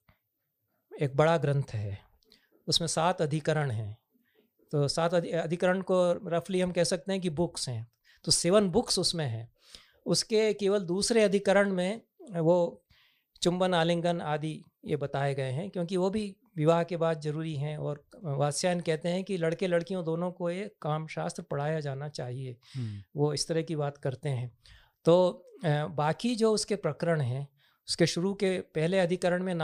एक बड़ा ग्रंथ है उसमें सात अधिकरण हैं तो सात अधिकरण को रफली हम कह सकते हैं कि बुक्स हैं तो सेवन बुक्स उसमें हैं उसके केवल दूसरे अधिकरण में वो चुंबन आलिंगन आदि ये बताए गए हैं क्योंकि वो भी विवाह के बाद जरूरी हैं और वास्यायन कहते हैं कि लड़के लड़कियों दोनों को ये कामशास्त्र पढ़ाया जाना चाहिए वो इस तरह की बात करते हैं तो बाकी जो उसके प्रकरण हैं उसके शुरू के पहले अधिकरण में